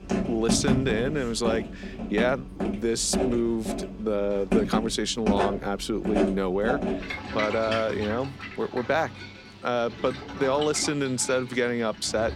listened in and was like, yeah, this moved the the conversation along absolutely nowhere. But uh, you know, we're, we're back. Uh but they all listened instead of getting upset.